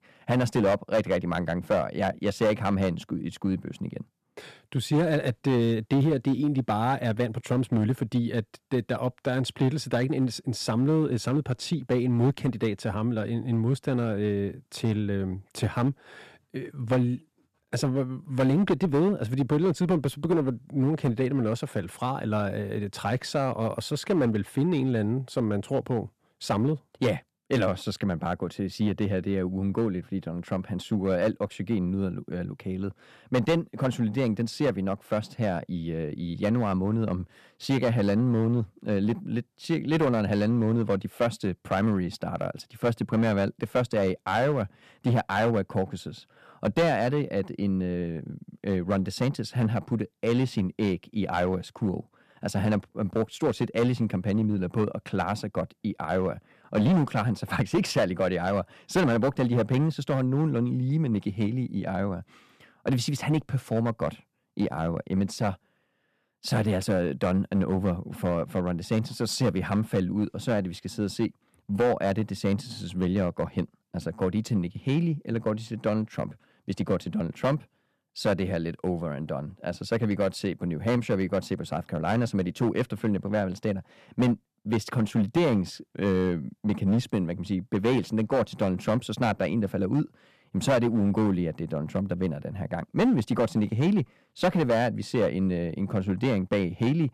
Han har stillet op rigtig, rigtig mange gange før. Jeg, jeg ser ikke ham have en skud, et skud i bøsen igen. Du siger at, at det her det egentlig bare er vand på Trumps mølle, fordi at der op der er en splittelse, der er ikke er en en samlet samlet parti bag en modkandidat til ham eller en, en modstander øh, til, øh, til ham. Hvor, altså, hvor, hvor længe bliver det ved? Altså fordi på et eller andet tidspunkt så begynder nogle kandidater man også at falde fra eller øh, trække sig, og, og så skal man vel finde en eller anden som man tror på samlet. Ja. Yeah eller så skal man bare gå til at sige at det her det er uundgåeligt, fordi Donald Trump han suger alt oxygen ud af lo- lokalet. Men den konsolidering den ser vi nok først her i øh, i januar måned om cirka halvanden måned, øh, lidt, cirka, lidt under en halvanden måned, hvor de første primary starter. Altså de første primærvalg, det første er i Iowa, de her Iowa caucuses. Og der er det at en øh, øh, Ron DeSantis han har puttet alle sine æg i Iowa's kurv. Altså, han har brugt stort set alle sine kampagnemidler på at klare sig godt i Iowa. Og lige nu klarer han sig faktisk ikke særlig godt i Iowa. Selvom han har brugt alle de her penge, så står han nogenlunde lige med Nikki Haley i Iowa. Og det vil sige, at hvis han ikke performer godt i Iowa, jamen så, så er det altså done and over for, for Ron DeSantis. Så ser vi ham falde ud, og så er det, at vi skal sidde og se, hvor er det DeSantis' vælger at gå hen. Altså, går de til Nikki Haley, eller går de til Donald Trump? Hvis de går til Donald Trump, så er det her lidt over and done. Altså, så kan vi godt se på New Hampshire, vi kan godt se på South Carolina, som er de to efterfølgende på hver Men hvis konsolideringsmekanismen, øh, bevægelsen, den går til Donald Trump, så snart der er en, der falder ud, jamen, så er det uundgåeligt, at det er Donald Trump, der vinder den her gang. Men hvis de går til Nick Haley, så kan det være, at vi ser en, øh, en konsolidering bag Haley,